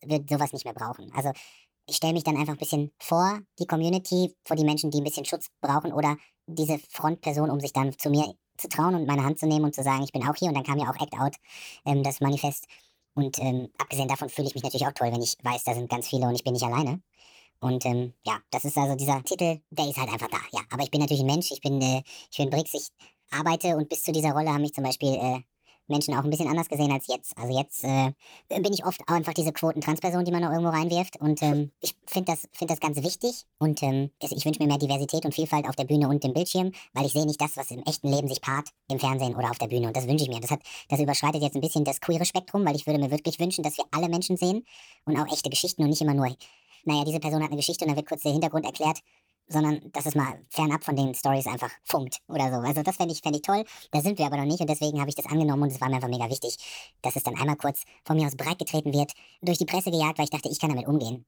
wir sowas nicht mehr brauchen. Also ich stelle mich dann einfach ein bisschen vor die Community, vor die Menschen, die ein bisschen Schutz brauchen oder diese Frontperson, um sich dann zu mir zu trauen und meine Hand zu nehmen und zu sagen, ich bin auch hier. Und dann kam ja auch Act Out, das Manifest. Und ähm, abgesehen davon fühle ich mich natürlich auch toll, wenn ich weiß, da sind ganz viele und ich bin nicht alleine. Und ähm, ja, das ist also dieser Titel, der ist halt einfach da, ja. Aber ich bin natürlich ein Mensch, ich bin, äh, ich bin Bricks, ich arbeite und bis zu dieser Rolle haben mich zum Beispiel äh, Menschen auch ein bisschen anders gesehen als jetzt. Also jetzt, äh, bin ich oft auch einfach diese Quoten transperson, die man noch irgendwo reinwirft und ähm, ich finde das finde das ganz wichtig und ähm, ich wünsche mir mehr Diversität und Vielfalt auf der Bühne und dem Bildschirm, weil ich sehe nicht das was im echten Leben sich paart, im Fernsehen oder auf der Bühne und das wünsche ich mir das hat das überschreitet jetzt ein bisschen das queere Spektrum, weil ich würde mir wirklich wünschen, dass wir alle Menschen sehen und auch echte Geschichten und nicht immer nur, naja, diese Person hat eine Geschichte und dann wird kurz der Hintergrund erklärt, sondern dass es mal fernab von den Stories einfach funkt oder so. Also, das fände ich, fände ich toll. Da sind wir aber noch nicht. Und deswegen habe ich das angenommen und es war mir einfach mega wichtig, dass es dann einmal kurz von mir aus breit getreten wird, durch die Presse gejagt, weil ich dachte, ich kann damit umgehen,